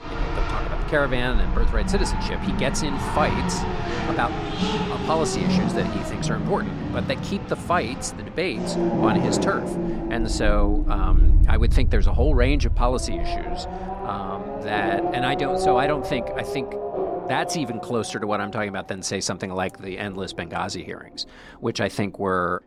you know, the talk about the caravan and birthright citizenship. He gets in fights about. A policy issues that he thinks are important, but that keep the fights, the debates on his turf. And so, um, I would think there's a whole range of policy issues um, that, and I don't. So, I don't think I think that's even closer to what I'm talking about than, say, something like the endless Benghazi hearings, which I think were